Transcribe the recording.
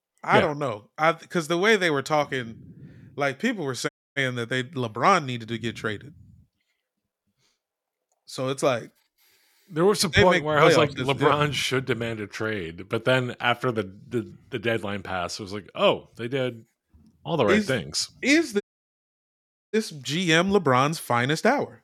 I yeah. don't know. I because the way they were talking, like people were saying that they LeBron needed to get traded. So it's like there was some point where I was like, LeBron it. should demand a trade, but then after the, the the deadline passed, it was like, oh, they did all the right is, things. Is this GM LeBron's finest hour?